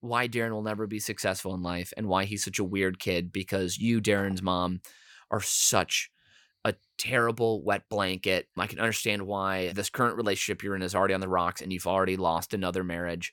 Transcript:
why Darren will never be successful in life and why he's such a weird kid because you, Darren's mom, are such a terrible wet blanket. I can understand why this current relationship you're in is already on the rocks and you've already lost another marriage.